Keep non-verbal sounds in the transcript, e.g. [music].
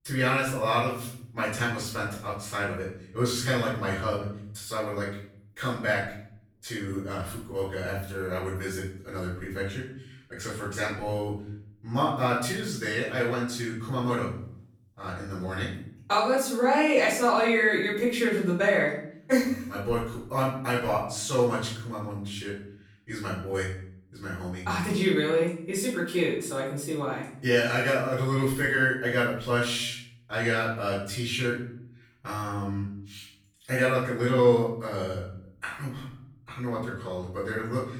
to be honest a lot of my time was spent outside of it it was just kind of like my hub so i would like come back to uh, fukuoka after i would visit another prefecture like so for example Ma- uh, tuesday i went to kumamoto uh, in the morning oh that's right i saw all your your pictures of the bear [laughs] my boy I'm, i bought so much kumamon shit he's my boy he's my homie oh did you really he's super cute so i can see why yeah i got a little figure i got a plush i got a t-shirt um i got like a little uh i don't know i don't know what they're called but they're